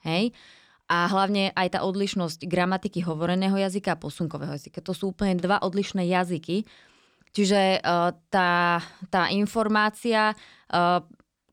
hej. A hlavne aj tá odlišnosť gramatiky hovoreného jazyka a posunkového jazyka. To sú úplne dva odlišné jazyky. Čiže tá, tá informácia,